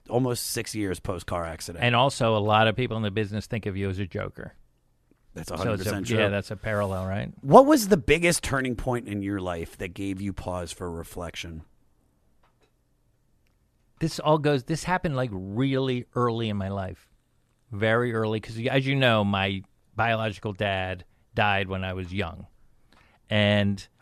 almost six years post car accident. And also a lot of people in the business think of you as a joker. That's 100% so a, Yeah, that's a parallel, right? What was the biggest turning point in your life that gave you pause for reflection? This all goes, this happened like really early in my life. Very early. Because as you know, my biological dad died when I was young. And.